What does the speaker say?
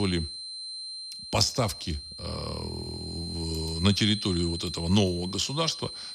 поставке на территорию вот этого нового государства